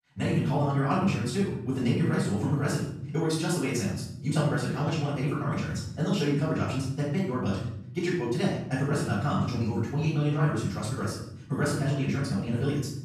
Now you can call them on your auto insurance too with the Name Your Price tool from Progressive. It works just the way it sounds. You tell Progressive how much you want to pay for car insurance, and they'll show you coverage options that fit your budget. Get your quote today at progressive.com to join the over 28 million drivers who trust Progressive. Progressive Casualty Insurance Company and Affiliates.